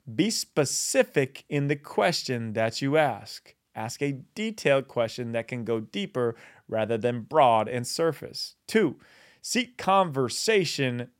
be specific in the question that you ask. Ask a detailed question that can go deeper rather than broad and surface. Two, seek conversation,